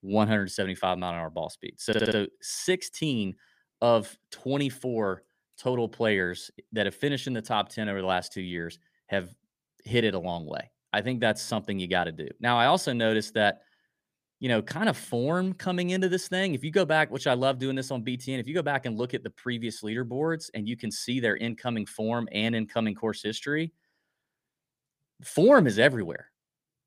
175 mile an hour ball speed. So 16 of 24 total players that have finished in the top 10 over the last two years have hit it a long way. I think that's something you got to do. Now, I also noticed that you know kind of form coming into this thing if you go back which I love doing this on BTN if you go back and look at the previous leaderboards and you can see their incoming form and incoming course history form is everywhere